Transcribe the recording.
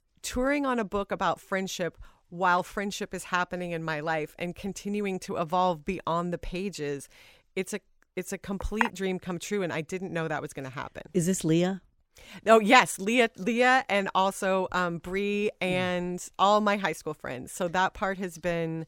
touring on a book about friendship while friendship is happening in my life and continuing to evolve beyond the pages. It's a it's a complete dream come true and I didn't know that was going to happen. Is this Leah? No, oh, yes, Leah, Leah and also um Bree and yeah. all my high school friends. So that part has been